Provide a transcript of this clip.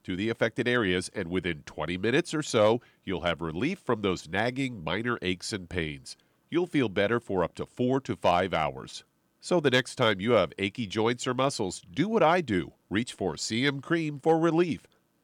To the affected areas, and within 20 minutes or so, you'll have relief from those nagging, minor aches and pains. You'll feel better for up to four to five hours. So, the next time you have achy joints or muscles, do what I do reach for CM cream for relief.